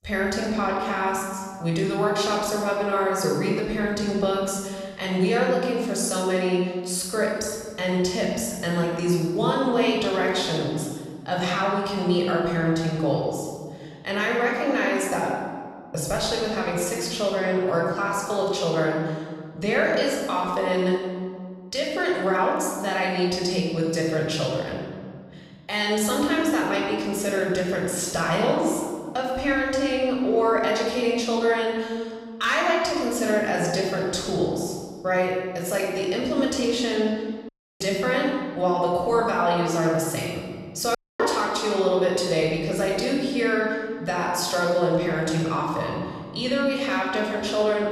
parenting podcasts, we do the workshops or webinars or read the parenting books, and we are looking for so many scripts and tips and like these one way directions of how we can meet our parenting goals. And I recognize that, especially with having six children or a class full of children, there is often different routes that I need to take with different children. And sometimes that might be considered different styles of parenting or educating children. I like to consider it as different tools, right? It's like the implementation different while the core values are the same. So wanna talk to you a little bit today because I do hear that struggle in parenting often. Either we have different children